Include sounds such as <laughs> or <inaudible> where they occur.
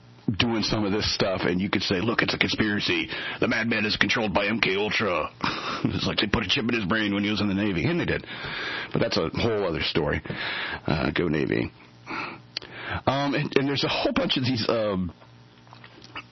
doing some of this stuff, and you could say, "Look, it's a conspiracy. The madman is controlled by MK Ultra." <laughs> it's like they put a chip in his brain when he was in the Navy. And they did, but that's a whole other story. Uh, go Navy. Um, and, and there's a whole bunch of these. Um,